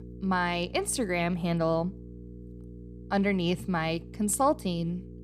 my Instagram handle underneath my consulting